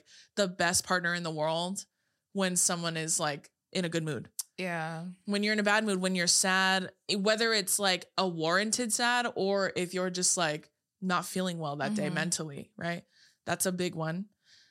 the best partner in the world when someone is like in a good mood. Yeah, when you're in a bad mood, when you're sad, whether it's like a warranted sad or if you're just like not feeling well that mm-hmm. day mentally, right? That's a big one.